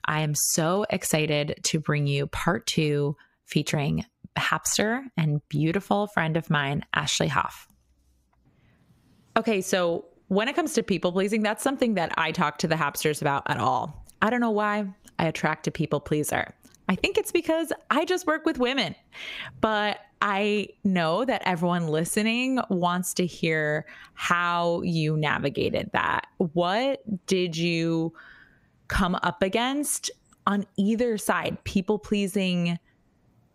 I am so excited to bring you part two, featuring Hapster and beautiful friend of mine, Ashley Hoff. Okay, so when it comes to people pleasing, that's something that I talk to the hapsters about at all. I don't know why I attract a people pleaser. I think it's because I just work with women. But I know that everyone listening wants to hear how you navigated that. What did you come up against on either side? People pleasing